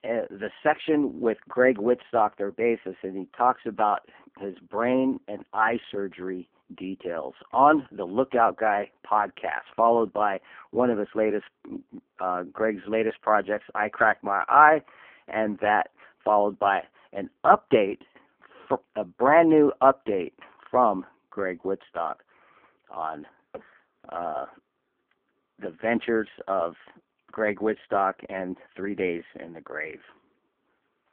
the section with greg whitstock their basis and he talks about his brain and eye surgery Details on the Lookout Guy podcast, followed by one of his latest, uh, Greg's latest projects, I Crack My Eye, and that followed by an update, for, a brand new update from Greg Whitstock on uh, the ventures of Greg Whitstock and Three Days in the Grave.